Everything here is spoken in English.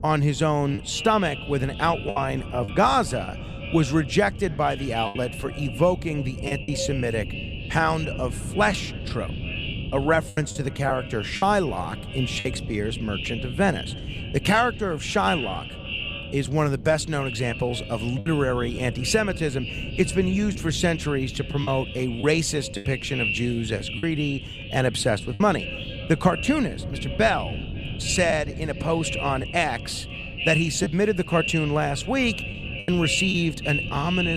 On his own stomach with an outline of Gaza was rejected by the outlet for evoking the anti Semitic pound of flesh trope, a reference to the character Shylock in Shakespeare's Merchant of Venice. The character of Shylock is one of the best known examples of literary anti Semitism. It's been used for centuries to promote a racist depiction of Jews as greedy and obsessed with money. The cartoonist, Mr. Bell, Said in a post on X that he submitted the cartoon last week and received an